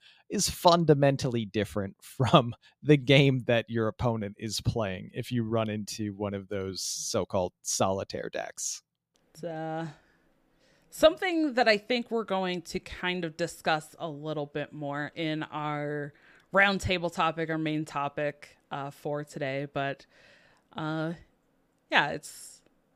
is fundamentally different from the game that your opponent is playing if you run into one of those so-called solitaire decks. Uh, something that I think we're going to kind of discuss a little bit more in our roundtable topic our main topic uh for today, but uh, yeah it's